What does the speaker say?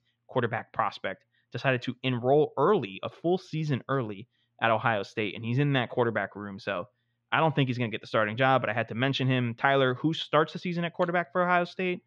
quarterback prospect, decided to enroll early, a full season early. At Ohio State, and he's in that quarterback room. So I don't think he's going to get the starting job, but I had to mention him. Tyler, who starts the season at quarterback for Ohio State